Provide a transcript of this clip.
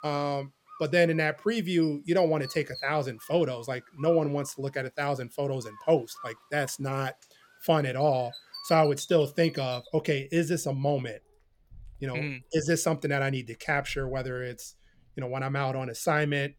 but then in that preview, you don't want to take a thousand photos. Like no one wants to look at a thousand photos and post. Like that's not Fun at all. So I would still think of, okay, is this a moment? You know, mm. is this something that I need to capture, whether it's, you know, when I'm out on assignment,